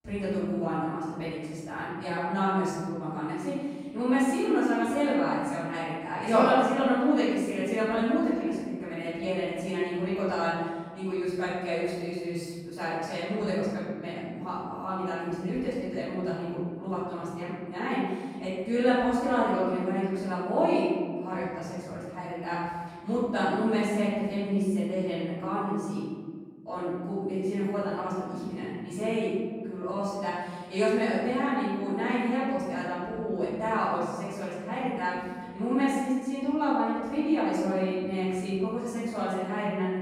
printatun kuvan omasta peniksestään ja naamioisi sen tulvan kanneksi. Niin mun mielestä silloin on aivan selvää, että se on häirintää. Ja silloin, silloin on muutenkin sille, että siinä on paljon muutakin asioita, mitkä menee pieleen, Että siinä niin kun rikotaan niin kun just kaikkia yksityisyyssäädöksiä ja muuta, koska me hankitaan ha- ihmisten yhteystietoja ja muuta niin kun luvattomasti ja näin. Että kyllä postilaatikonkin välityksellä voi harjoittaa seksuaalista häirintää, mutta mun mielestä se, että feministisen lehden kansi on, kun siinä kuvataan alaston ihminen, niin se ei kyllä ole sitä, ja jos me tehdään niin kuin näin helposti, aletaan puhua, että tämä olisi seksuaalista häirintää, niin mun mielestä siis siinä tullaan vaan niin kuin trivialisoineeksi koko se seksuaalisen häirinnän